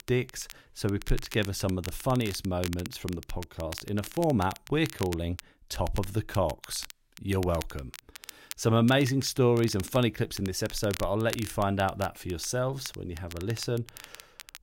dicks, so we put together some of the funniest moments from the podcast in a format we're calling Top of the Cox. You're welcome. Some amazing stories and funny clips in this episode, but I'll let you find out that for yourselves when you have a listen.